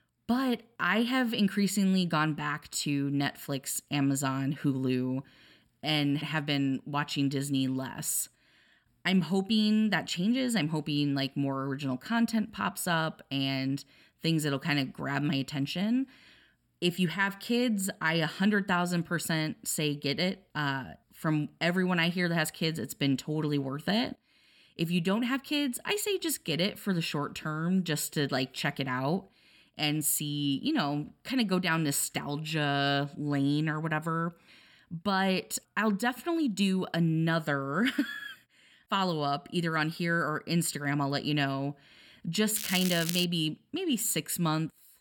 but i have increasingly gone back to netflix amazon hulu and have been watching disney less I'm hoping that changes. I'm hoping like more original content pops up and things that'll kind of grab my attention. If you have kids, I 100,000% say get it. Uh, from everyone I hear that has kids, it's been totally worth it. If you don't have kids, I say just get it for the short term just to like check it out and see, you know, kind of go down nostalgia lane or whatever. But I'll definitely do another. Follow up either on here or Instagram. I'll let you know, just kind of maybe, maybe six months